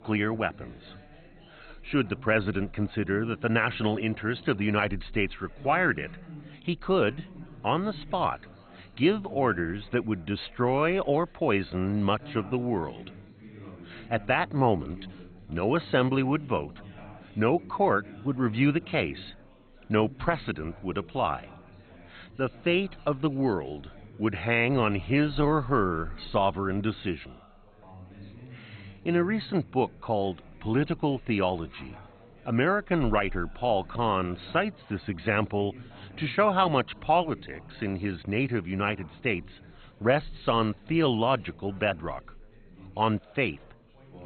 weapons. Should the President consider that the national interest of the United States required it, he could, on the spot, give orders that would destroy or poison much of the world. At that moment no assembly would vote, no court would review the case, no precedent would apply. The fate of the world would hang on his or her sovereign decision. In a recent book called Political Theology, American writer Paul Kahn cites this example to show how much politics in his native United States rests on theological bedrock, on faith,